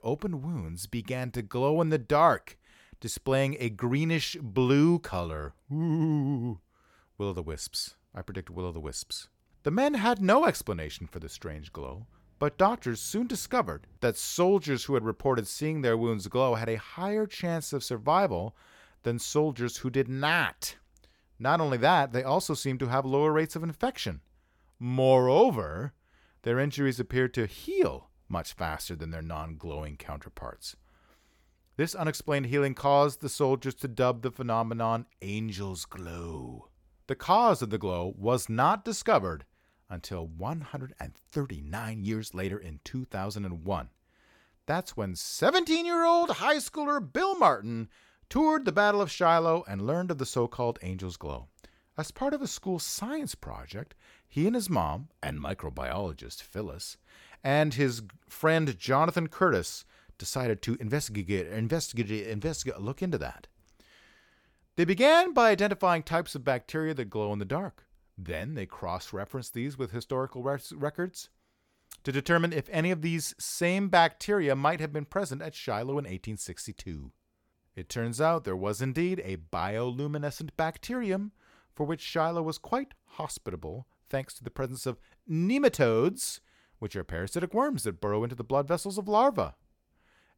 open wounds began to glow in the dark, displaying a greenish blue color. Will o the wisps. I predict Will o the wisps. The men had no explanation for the strange glow, but doctors soon discovered that soldiers who had reported seeing their wounds glow had a higher chance of survival than soldiers who did not. Not only that, they also seem to have lower rates of infection. Moreover, their injuries appear to heal much faster than their non glowing counterparts. This unexplained healing caused the soldiers to dub the phenomenon Angel's Glow. The cause of the glow was not discovered until 139 years later in 2001. That's when 17 year old high schooler Bill Martin Toured the Battle of Shiloh and learned of the so called Angel's Glow. As part of a school science project, he and his mom, and microbiologist Phyllis, and his friend Jonathan Curtis decided to investigate, investigate, investigate, look into that. They began by identifying types of bacteria that glow in the dark. Then they cross referenced these with historical records to determine if any of these same bacteria might have been present at Shiloh in 1862 it turns out there was indeed a bioluminescent bacterium for which shiloh was quite hospitable thanks to the presence of nematodes which are parasitic worms that burrow into the blood vessels of larvae.